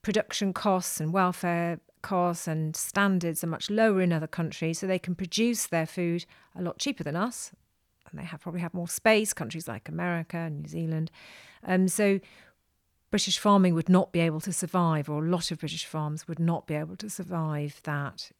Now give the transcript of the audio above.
Production costs and welfare costs and standards are much lower in other countries, so they can produce their food a lot cheaper than us, and they have probably have more space, countries like America and New Zealand. Um, so British farming would not be able to survive, or a lot of British farms would not be able to survive that